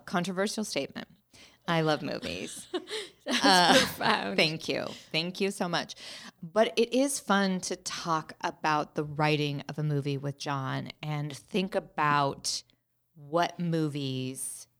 Controversial statement. I love movies. Uh, thank you. Thank you so much. But it is fun to talk about the writing of a movie with John and think about what movies